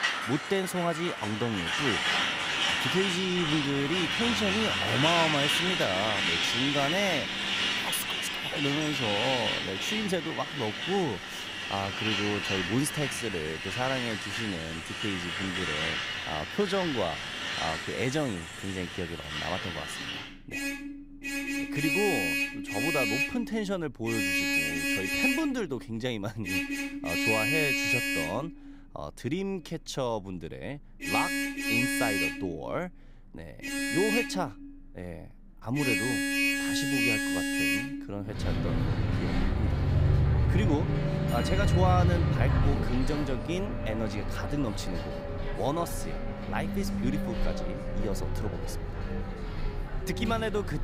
못된 송아지 엉덩이의 뿔 DKG 분들이 텐션이 어마어마했습니다. 네, 중간에 스스 이러면서 네, 추임새도 막 넣고, 아, 그리고 저희 몬스타엑스를 또 사랑해 주시는 DKG 분들의 아, 표정과 아, 그 애정이 굉장히 기억에 많이 남았던 것 같습니다. 네. 네, 그리고 또 저보다 높은 텐션을 보여주시고 저희 팬분들도 굉장히 많이 어, 좋아해 주셨던 어, 드림캐처 분들의 락 인사이더 도어 네이 회차 예. 네, 아무래도 다시 보기 할것 같은 그런 회차였던 걸로 기억이 납니다 네 그리고 제가 좋아하는 밝고 긍정적인 에너지가 가득 넘치는 곡원어스의 Life Is Beautiful까지 이어서 들어보겠습니다 듣기만 해도